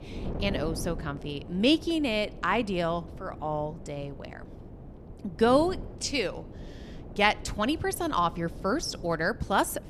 and oh so comfy, making it ideal for all day wear. Go to get 20% off your first order plus